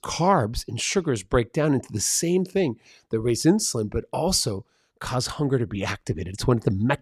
carbs and sugars break down into the same thing that raise insulin but also cause hunger to be activated it's one of the